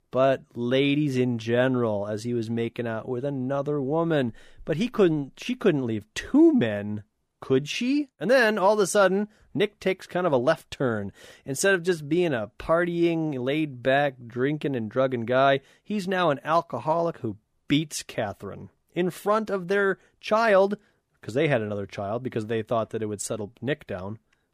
but ladies in general, as he was making out with another woman. but he couldn't, she couldn't leave two men. Could she? And then, all of a sudden, Nick takes kind of a left turn. Instead of just being a partying, laid back, drinking and drugging guy, he's now an alcoholic who beats Catherine in front of their child, because they had another child, because they thought that it would settle Nick down,